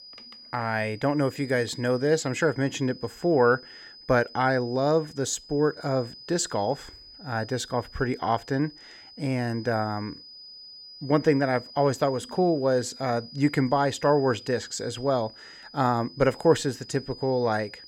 I don't know if you guys know this. I'm sure I've mentioned it before, but I love the sport of disc golf. I uh, disc golf pretty often. And um, one thing that I've always thought was cool was uh, you can buy Star Wars discs as well. Um, but of course, it's the typical like